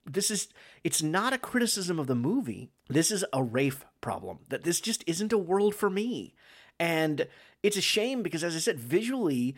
this is it's not a criticism of the movie this is a rafe problem that this just isn't a world for me and it's a shame because as i said visually